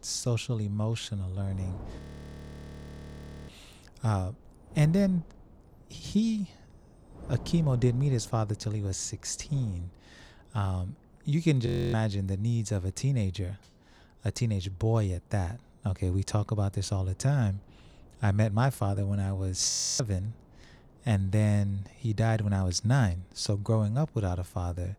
Social emotional learning Uh, and then he, Akimo, did meet his father till he was 16. Um, you can just imagine the needs of a teenager, a teenage boy at that. Okay, we talk about this all the time. I met my father when I was seven, and then he died when I was nine. So, growing up without a father,